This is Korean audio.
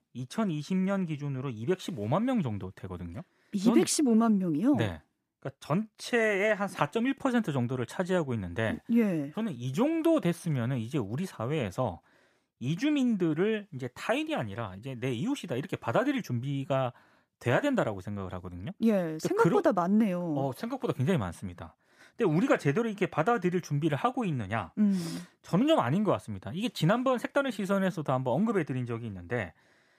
2020년 기준으로 215만 명 정도 되거든요. 215만 명이요? 네. 그러니까 전체의 한4.1% 정도를 차지하고 있는데, 네. 저는 이 정도 됐으면 이제 우리 사회에서 이주민들을 이제 타인이 아니라 이제 내 이웃이다 이렇게 받아들일 준비가 돼야 된다라고 생각을 하거든요. 예, 생각보다 그러, 많네요. 어, 생각보다 굉장히 많습니다. 근데 우리가 제대로 이렇게 받아들일 준비를 하고 있느냐? 음. 저는 좀 아닌 것 같습니다. 이게 지난번 색다른 시선에서도 한번 언급해 드린 적이 있는데